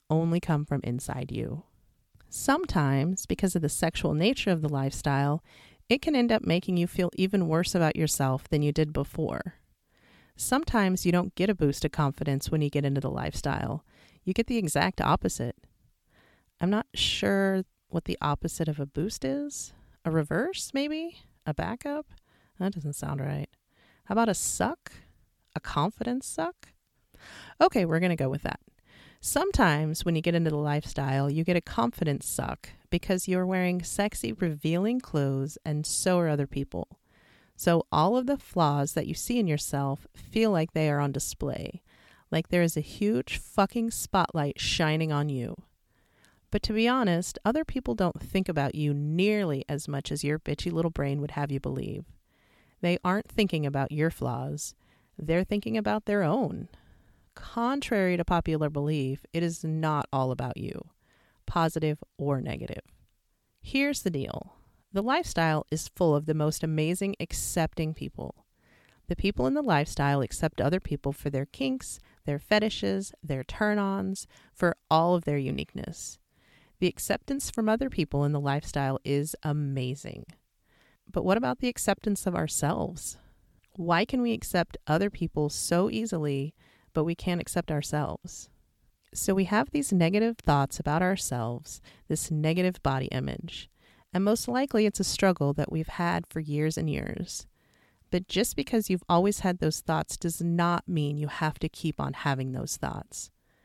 only come from inside you. Sometimes, because of the sexual nature of the lifestyle, it can end up making you feel even worse about yourself than you did before. Sometimes you don't get a boost of confidence when you get into the lifestyle. You get the exact opposite. I'm not sure what the opposite of a boost is. A reverse, maybe? A backup? That doesn't sound right. How about a suck? A confidence suck? Okay, we're going to go with that. Sometimes when you get into the lifestyle, you get a confidence suck because you're wearing sexy, revealing clothes, and so are other people. So, all of the flaws that you see in yourself feel like they are on display, like there is a huge fucking spotlight shining on you. But to be honest, other people don't think about you nearly as much as your bitchy little brain would have you believe. They aren't thinking about your flaws, they're thinking about their own. Contrary to popular belief, it is not all about you, positive or negative. Here's the deal the lifestyle is full of the most amazing, accepting people. The people in the lifestyle accept other people for their kinks, their fetishes, their turn ons, for all of their uniqueness. The acceptance from other people in the lifestyle is amazing. But what about the acceptance of ourselves? Why can we accept other people so easily? But we can't accept ourselves. So we have these negative thoughts about ourselves, this negative body image, and most likely it's a struggle that we've had for years and years. But just because you've always had those thoughts does not mean you have to keep on having those thoughts.